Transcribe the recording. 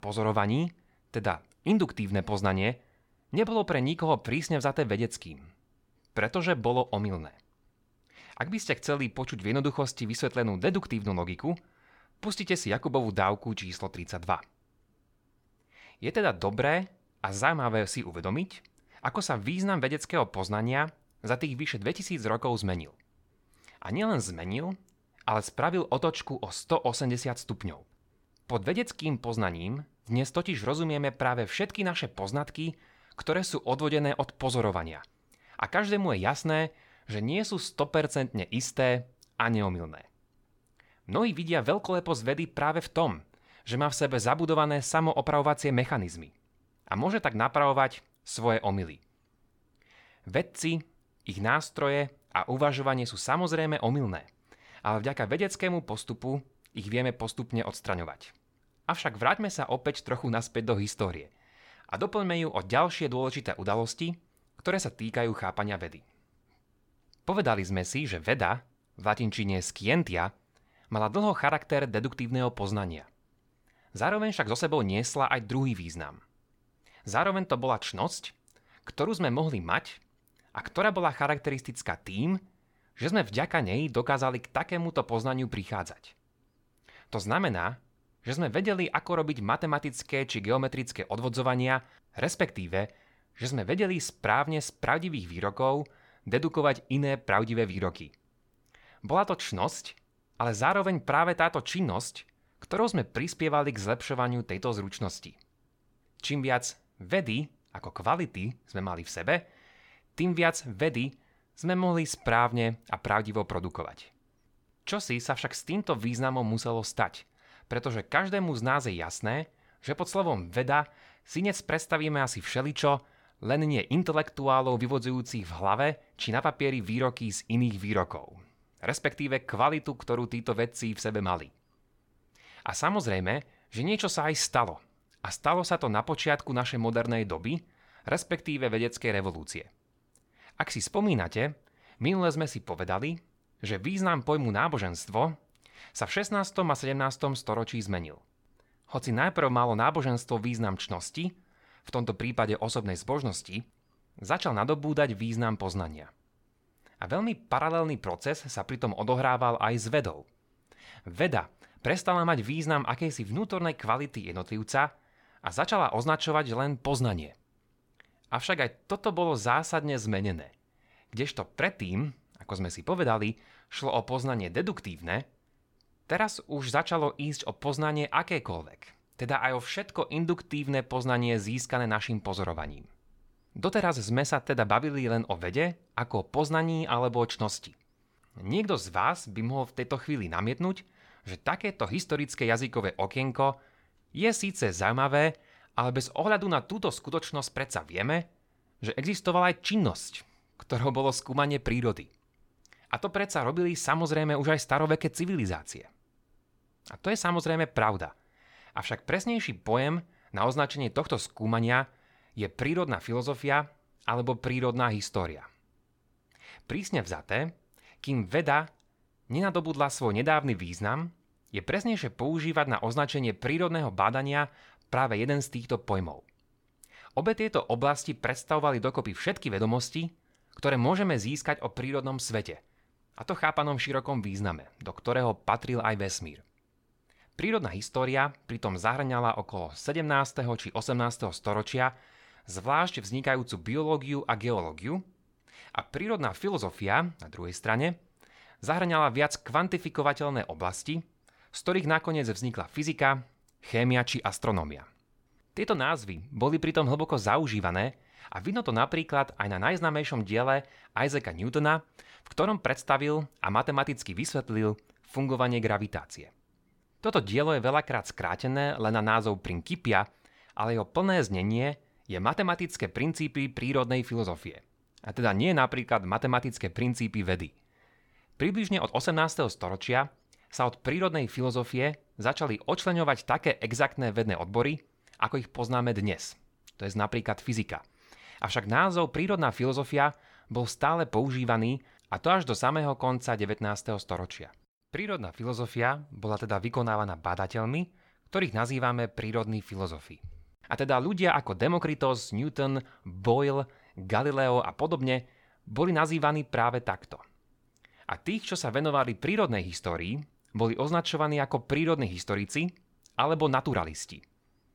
pozorovaní, teda induktívne poznanie, nebolo pre nikoho prísne vzaté vedeckým, pretože bolo omylné. Ak by ste chceli počuť v jednoduchosti vysvetlenú deduktívnu logiku, pustite si Jakubovu dávku číslo 32. Je teda dobré a zaujímavé si uvedomiť, ako sa význam vedeckého poznania za tých vyše 2000 rokov zmenil. A nielen zmenil, ale spravil otočku o 180 stupňov. Pod vedeckým poznaním dnes totiž rozumieme práve všetky naše poznatky, ktoré sú odvodené od pozorovania. A každému je jasné, že nie sú 100% isté a neomilné. Mnohí vidia veľkoleposť vedy práve v tom, že má v sebe zabudované samoopravovacie mechanizmy a môže tak napravovať svoje omily. Vedci, ich nástroje a uvažovanie sú samozrejme omilné, ale vďaka vedeckému postupu ich vieme postupne odstraňovať. Avšak vráťme sa opäť trochu naspäť do histórie a doplňme ju o ďalšie dôležité udalosti, ktoré sa týkajú chápania vedy. Povedali sme si, že veda, v latinčine skientia, mala dlho charakter deduktívneho poznania. Zároveň však zo so sebou niesla aj druhý význam. Zároveň to bola čnosť, ktorú sme mohli mať a ktorá bola charakteristická tým, že sme vďaka nej dokázali k takémuto poznaniu prichádzať. To znamená, že sme vedeli, ako robiť matematické či geometrické odvodzovania, respektíve, že sme vedeli správne z pravdivých výrokov dedukovať iné pravdivé výroky. Bola to čnosť, ale zároveň práve táto činnosť, ktorou sme prispievali k zlepšovaniu tejto zručnosti. Čím viac vedy ako kvality sme mali v sebe, tým viac vedy sme mohli správne a pravdivo produkovať. Čo si sa však s týmto významom muselo stať? Pretože každému z nás je jasné, že pod slovom veda si dnes predstavíme asi všeličo, len nie intelektuálov vyvodzujúcich v hlave či na papieri výroky z iných výrokov, respektíve kvalitu, ktorú títo vedci v sebe mali. A samozrejme, že niečo sa aj stalo. A stalo sa to na počiatku našej modernej doby, respektíve vedeckej revolúcie. Ak si spomínate, minule sme si povedali, že význam pojmu náboženstvo sa v 16. a 17. storočí zmenil. Hoci najprv malo náboženstvo význam čnosti, v tomto prípade osobnej zbožnosti, začal nadobúdať význam poznania. A veľmi paralelný proces sa pritom odohrával aj s vedou. Veda prestala mať význam akejsi vnútornej kvality jednotlivca a začala označovať len poznanie. Avšak aj toto bolo zásadne zmenené. Kdežto predtým, ako sme si povedali, šlo o poznanie deduktívne, teraz už začalo ísť o poznanie akékoľvek, teda aj o všetko induktívne poznanie získané našim pozorovaním. Doteraz sme sa teda bavili len o vede, ako o poznaní alebo o čnosti. Niekto z vás by mohol v tejto chvíli namietnúť, že takéto historické jazykové okienko je síce zaujímavé, ale bez ohľadu na túto skutočnosť predsa vieme, že existovala aj činnosť, ktorou bolo skúmanie prírody. A to predsa robili samozrejme už aj staroveké civilizácie. A to je samozrejme pravda, Avšak presnejší pojem na označenie tohto skúmania je prírodná filozofia alebo prírodná história. Prísne vzaté, kým veda nenadobudla svoj nedávny význam, je presnejšie používať na označenie prírodného bádania práve jeden z týchto pojmov. Obe tieto oblasti predstavovali dokopy všetky vedomosti, ktoré môžeme získať o prírodnom svete, a to chápanom v širokom význame, do ktorého patril aj vesmír. Prírodná história pritom zahraňala okolo 17. či 18. storočia, zvlášť vznikajúcu biológiu a geológiu, a prírodná filozofia na druhej strane zahraňala viac kvantifikovateľné oblasti, z ktorých nakoniec vznikla fyzika, chémia či astronómia. Tieto názvy boli pritom hlboko zaužívané a vidno to napríklad aj na najznámejšom diele Isaaca Newtona, v ktorom predstavil a matematicky vysvetlil fungovanie gravitácie. Toto dielo je veľakrát skrátené len na názov Principia, ale jeho plné znenie je matematické princípy prírodnej filozofie. A teda nie napríklad matematické princípy vedy. Približne od 18. storočia sa od prírodnej filozofie začali očlenovať také exaktné vedné odbory, ako ich poznáme dnes. To je napríklad fyzika. Avšak názov prírodná filozofia bol stále používaný a to až do samého konca 19. storočia. Prírodná filozofia bola teda vykonávaná badateľmi, ktorých nazývame prírodní filozofi. A teda ľudia ako Demokritos, Newton, Boyle, Galileo a podobne boli nazývaní práve takto. A tých, čo sa venovali prírodnej histórii, boli označovaní ako prírodní historici alebo naturalisti.